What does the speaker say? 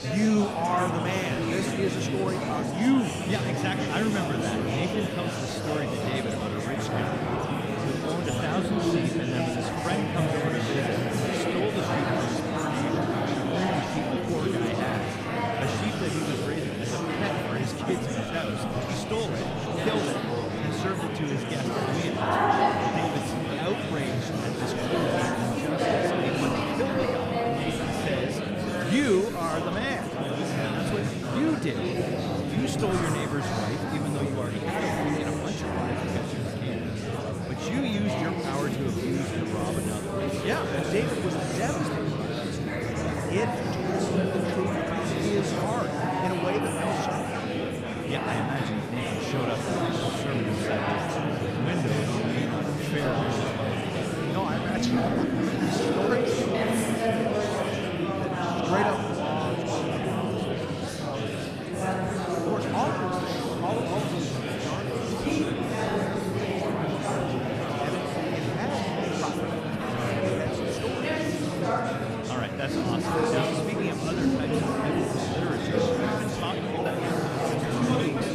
You are the man. This is a story about you. Yeah, exactly. I remember that. Nathan tells this story to David about a rich guy who owned a thousand sheep. And then, when his friend comes over to visit, he stole the sheep from his poor neighbor, the only sheep the poor guy had, a sheep that he was raising as a pet for his kids in his house. He stole it, killed it, and served it to his guest as a meal. Well, David's outraged at this cruelty and injustice, and he wanted to kill the guy. And Nathan says, You are the man. That's what you did. You stole your neighbor's wife, even though you already had a wife. You had a bunch of wives because you're the king. But you used your power to abuse and rob another. Yeah, and David was devastated by that story. It told him the truth about his heart in a way that no sermon ever could yeah i imagine if nathan showed up and preached a sermon outside david's bedroom window he may not have fared as well as he did no i imagine not. stories can get to us in a way that straight up laws or propositions probably can't but of course all of those things all, all of those genres have their place the bible has laws and it it has propositions and it has stories thanks be to god all right that's awesome now speaking of other types of biblical literature we've been talking about in how just two weeks